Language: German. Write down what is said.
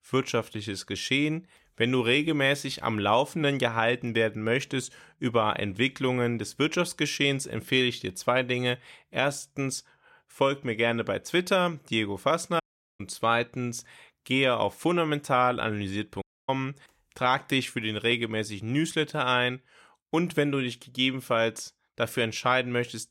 wirtschaftliches Geschehen. Wenn du regelmäßig am Laufenden gehalten werden möchtest über Entwicklungen des Wirtschaftsgeschehens, empfehle ich dir zwei Dinge. Erstens, Folgt mir gerne bei Twitter, Diego Fasnacht und zweitens gehe auf fundamentalanalysiert.com, trag dich für den regelmäßigen Newsletter ein und wenn du dich gegebenenfalls dafür entscheiden möchtest,